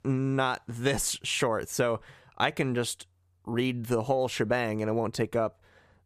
not this short. So I can just read the whole shebang, and it won't take up